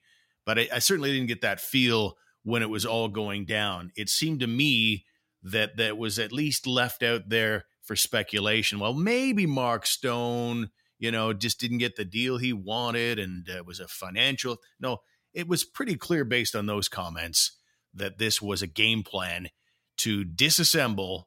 but I, I certainly didn't get that feel when it was all going down. It seemed to me that that was at least left out there for speculation. Well, maybe Mark Stone, you know, just didn't get the deal he wanted and it uh, was a financial. No, it was pretty clear based on those comments that this was a game plan to disassemble